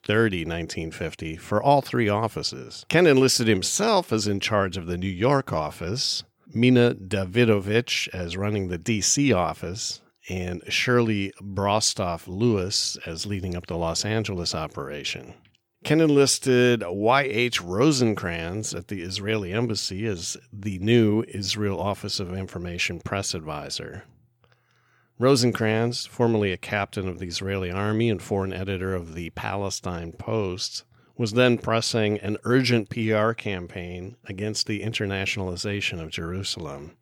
for all three offices. Kennan listed himself as in charge of the New York office, Mina Davidovich as running the DC office, and Shirley Brostoff Lewis as leading up the Los Angeles operation. Ken enlisted Y.H. Rosenkranz at the Israeli Embassy as the new Israel Office of Information press advisor. Rosenkranz, formerly a captain of the Israeli Army and foreign editor of the Palestine Post, was then pressing an urgent PR campaign against the internationalization of Jerusalem.